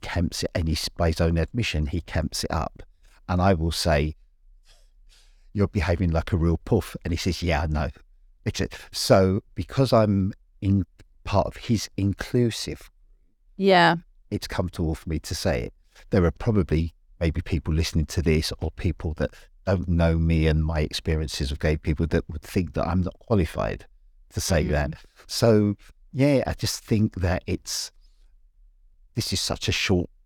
camps it and he's by his own admission, he camps it up. And I will say, You're behaving like a real puff. And he says, Yeah, no. It's a, so because I'm in part of his inclusive. Yeah. It's comfortable for me to say it. There are probably maybe people listening to this or people that don't know me and my experiences of gay people that would think that I'm not qualified. To say that. So, yeah, I just think that it's, this is such a short